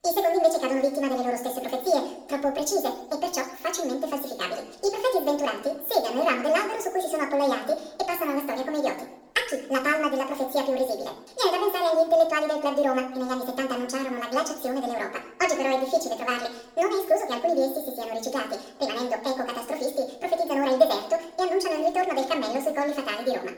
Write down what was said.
I secondi invece cadono vittima delle loro stesse profezie, troppo precise e perciò facilmente falsificabili. I profeti sventurati segano il ramo dell'albero su cui si sono appollaiati e passano alla storia come idioti. A chi la palma della profezia più risibile? Viene da pensare agli intellettuali del Club di Roma, che negli anni settanta annunciarono la glaciazione dell'Europa. Oggi però è difficile trovarli. Non è escluso che alcuni di essi si siano riciclati, rimanendo ecocatastrofisti, profetizzano ora il deserto e annunciano il ritorno del cammello sui colli fatali di Roma.